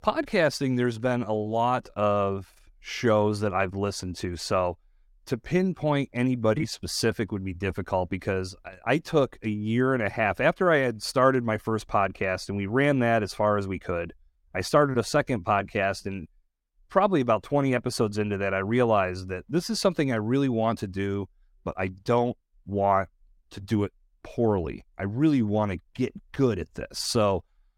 podcasting, there's been a lot of. Shows that I've listened to. So to pinpoint anybody specific would be difficult because I took a year and a half after I had started my first podcast and we ran that as far as we could. I started a second podcast and probably about 20 episodes into that, I realized that this is something I really want to do, but I don't want to do it poorly. I really want to get good at this. So